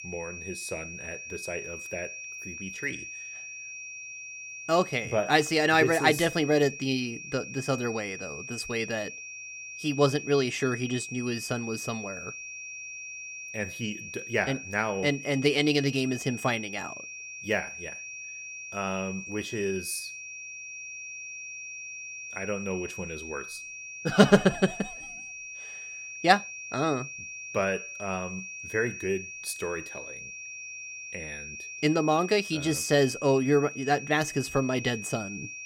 mourn his son at the sight of that creepy tree. Okay, but I see. I know. I, re- I definitely read it the, the this other way though. This way that. He wasn't really sure, he just knew his son was somewhere. And he yeah, and, now and, and the ending of the game is him finding out. Yeah, yeah. Um, which is I don't know which one is worse. yeah. Uh but um very good storytelling and in the manga he uh, just says, Oh, you're that mask is from my dead son,